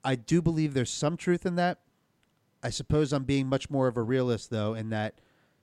I do believe there's some truth in that. I suppose I'm being much more of a realist, though, in that